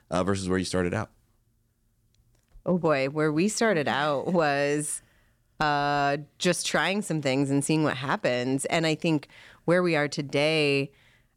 uh, versus where you started out. Oh boy, where we started out was. Uh, just trying some things and seeing what happens and i think where we are today